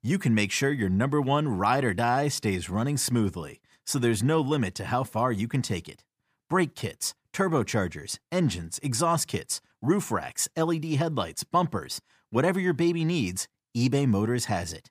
you can make sure your number one ride or die stays running smoothly. So there's no limit to how far you can take it. Brake kits, turbochargers, engines, exhaust kits, roof racks, LED headlights, bumpers, whatever your baby needs, eBay Motors has it.